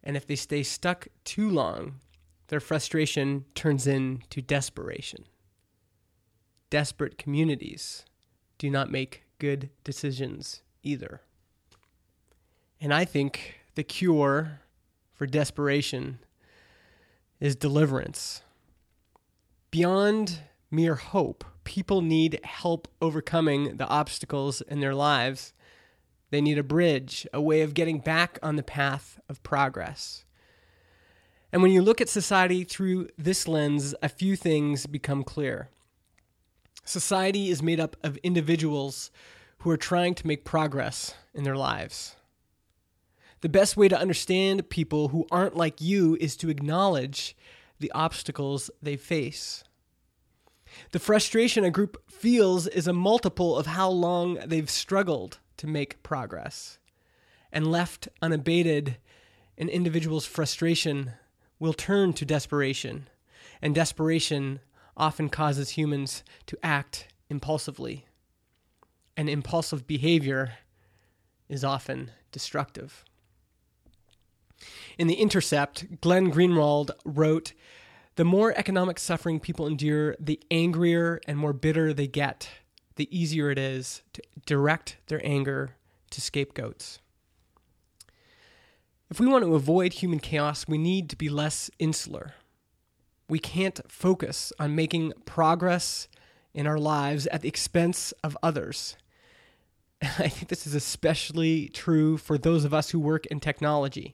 And if they stay stuck too long, their frustration turns into desperation. Desperate communities do not make good decisions either. And I think the cure for desperation is deliverance. Beyond mere hope, people need help overcoming the obstacles in their lives. They need a bridge, a way of getting back on the path of progress. And when you look at society through this lens, a few things become clear. Society is made up of individuals who are trying to make progress in their lives. The best way to understand people who aren't like you is to acknowledge the obstacles they face. The frustration a group feels is a multiple of how long they've struggled. To make progress. And left unabated, an individual's frustration will turn to desperation. And desperation often causes humans to act impulsively. And impulsive behavior is often destructive. In The Intercept, Glenn Greenwald wrote The more economic suffering people endure, the angrier and more bitter they get. The easier it is to direct their anger to scapegoats. If we want to avoid human chaos, we need to be less insular. We can't focus on making progress in our lives at the expense of others. I think this is especially true for those of us who work in technology.